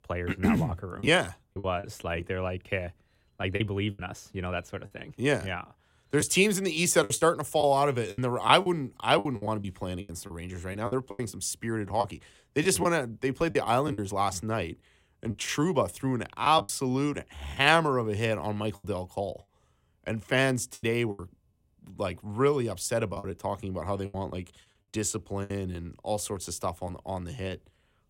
players in that locker room. Yeah, it was like they're like, hey. like they believe in us, you know that sort of thing. Yeah, yeah. There's teams in the east that are starting to fall out of it and I wouldn't I wouldn't want to be playing against the Rangers right now. They're playing some spirited hockey. They just want to they played the Islanders last night and Truba threw an absolute hammer of a hit on Michael Del Call. And fans today were like really upset about it talking about how they want like discipline and all sorts of stuff on on the hit. Um, and,